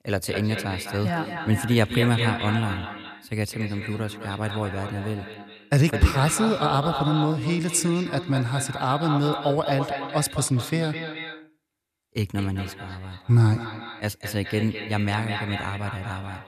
eller til inden jeg tager afsted. Ja. Men fordi jeg primært har online, så kan jeg tage min computer, og så kan jeg arbejde hvor i verden, jeg vil. Er det ikke fordi... presset at arbejde på den måde hele tiden, at man har sit arbejde med overalt, også på sin ferie? Ikke, når man elsker at arbejde. Nej. Altså, altså igen, jeg mærker ikke, at mit arbejde er et arbejde.